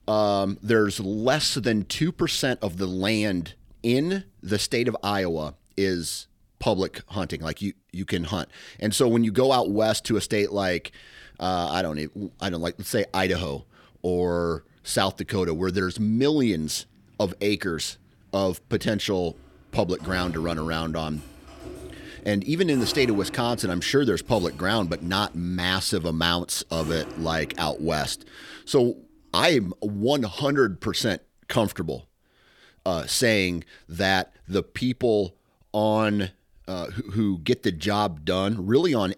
um there's less than 2% of the land in the state of iowa is public hunting like you you can hunt and so when you go out west to a state like uh i don't even i don't like let's say idaho or South Dakota, where there's millions of acres of potential public ground to run around on, and even in the state of Wisconsin, I'm sure there's public ground, but not massive amounts of it like out west. So I'm 100% comfortable uh, saying that the people on uh, who get the job done, really on